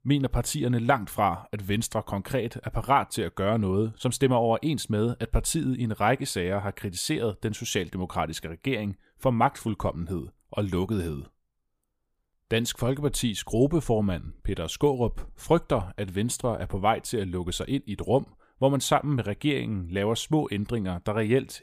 mener partierne langt fra, at Venstre konkret er parat til at gøre noget, som stemmer overens med, at partiet i en række sager har kritiseret den socialdemokratiske regering for magtfuldkommenhed og lukkethed. Dansk Folkepartis gruppeformand Peter Skorup frygter, at Venstre er på vej til at lukke sig ind i et rum, hvor man sammen med regeringen laver små ændringer, der reelt